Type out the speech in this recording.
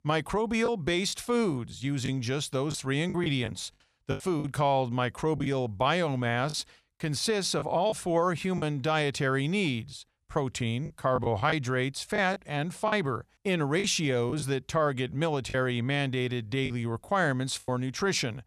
microbial based foods using just those three ingredients. The food called microbial biomass consists of all four human dietary needs. Protein, carbohydrates, fat, and fiber in ratios that target military mandated daily requirements for nutrition.